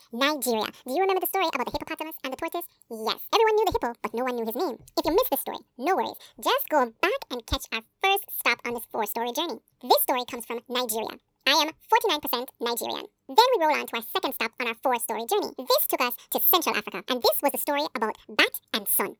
Nigeria. Do you remember the story about the hippopotamus and the tortoise? Yes. Everyone knew the hippo, but no one knew his name. If you missed this story, no worries. Just go back and catch our First stop on this four-story journey. This story comes from Nigeria. I am forty-nine percent Nigerian. Then we roll on to our second stop on our four-story journey. This took us to Central Africa, and this was the story about bat and sun.